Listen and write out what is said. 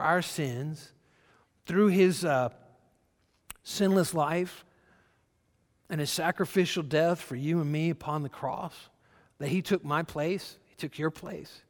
our sins through his uh, sinless life and his sacrificial death for you and me upon the cross. That he took my place, he took your place.